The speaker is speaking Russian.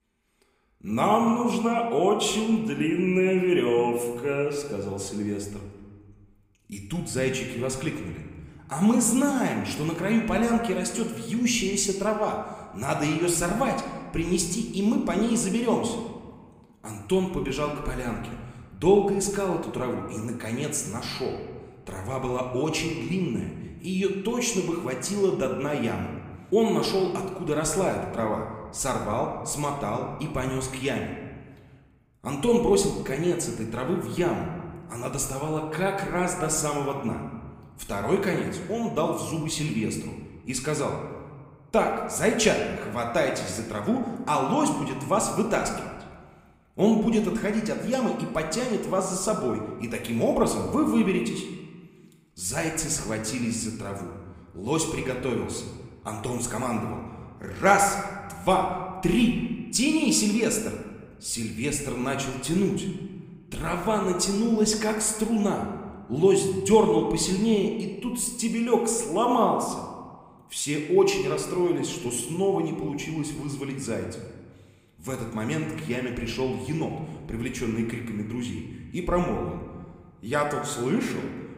Нам нужна очень длинная веревка, сказал Сильвестр. И тут зайчики воскликнули. А мы знаем, что на краю полянки растет вьющаяся трава. Надо ее сорвать, принести, и мы по ней заберемся. Антон побежал к полянке, долго искал эту траву и, наконец, нашел. Трава была очень длинная, и ее точно бы хватило до дна ямы. Он нашел, откуда росла эта трава, сорвал, смотал и понес к яме. Антон бросил конец этой травы в яму. Она доставала как раз до самого дна. Второй конец он дал в зубы Сильвестру и сказал, «Так, зайчата, хватайтесь за траву, а лось будет вас вытаскивать». Он будет отходить от ямы и потянет вас за собой, и таким образом вы выберетесь. Зайцы схватились за траву. Лось приготовился. Антон скомандовал. Раз, два, три, тяни, Сильвестр! Сильвестр начал тянуть. Трава натянулась, как струна. Лось дернул посильнее, и тут стебелек сломался. Все очень расстроились, что снова не получилось вызволить зайцев. В этот момент к яме пришел енот, привлеченный криками друзей, и промолвил. «Я тут слышал,